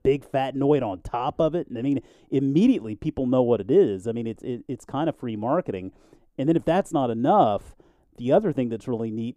big fat noid on top of it. And, I mean, immediately people know what it is. I mean, it's, it, it's kind of free marketing. And then if that's not enough, the other thing that's really neat